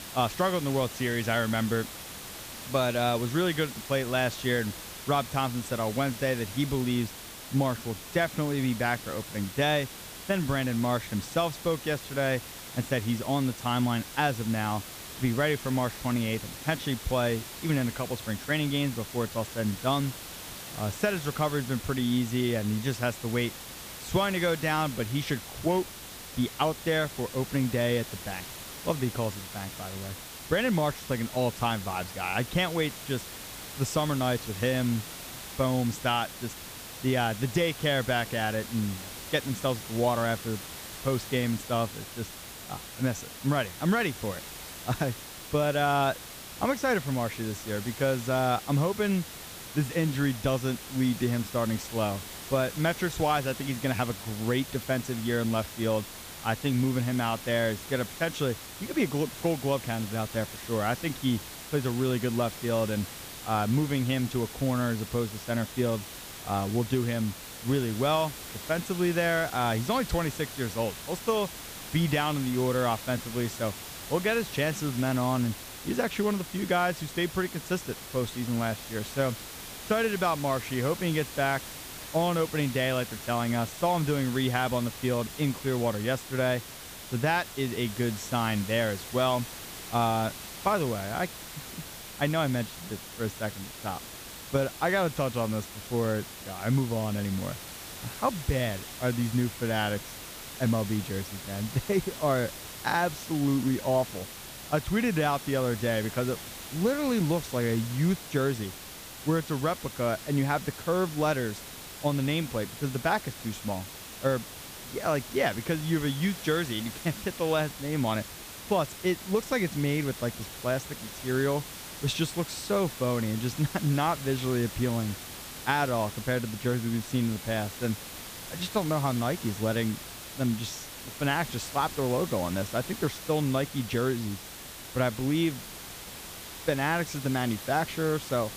uh, struggled in the World Series. I remember, but uh, was really good at the plate last year. And Rob Thompson said on Wednesday that he believes Marsh will definitely be back for Opening Day. Then Brandon Marsh himself spoke yesterday and said he's on the timeline as of now to be ready for March 28th and potentially play even in a couple of spring training games before it's all said and done uh, said his recovery has been pretty easy and he just has to wait for the swine to go down but he should quote be out there for opening day at the bank love the calls at the bank by the way Brandon marsh is like an all-time vibes guy I can't wait just for the summer nights with him you know boom dot just the uh, the daycare back at it and you know getting themselves at the water after the post game and stuff is just Ah, I miss it. I'm ready. I'm ready for it. Uh, but uh, I'm excited for Marshy this year because uh, I'm hoping this injury doesn't lead to him starting slow. But metrics-wise, I think he's going to have a great defensive year in left field. I think moving him out there is going to potentially—he could be a gold glove candidate out there for sure. I think he plays a really good left field, and uh, moving him to a corner as opposed to center field uh, will do him really well defensively there. Uh, he's only 26 years old. i will still— be down in the order offensively so he will get his chances with men on and he's actually one of the few guys who stayed pretty consistent the postseason last year so excited about marshy hoping he gets back on opening day like they're telling us saw him doing rehab on the field in clearwater yesterday so that is a good sign there as well uh, by the way i i know i mentioned it for a second at the top but i gotta touch on this before yeah, i move on anymore now, how bad are these new fanatics MLB jerseys man they are absolutely awful. I tweeted it out the other day because it literally looks like a youth jersey where it's a replica and you have the curved letters on the nameplate because the back is too small. Or yeah like yeah because you have a youth jersey and you can't fit the last name on it. Plus it looks like it's made with like this plastic material which just looks so phony and just not not visually appealing at all compared to the jerseys we've seen in the past and I just don't know how Nike's letting them just the fanatics just slapped their logo on this i think they're still nike jerseys but i believe fanatics is the manufacturer so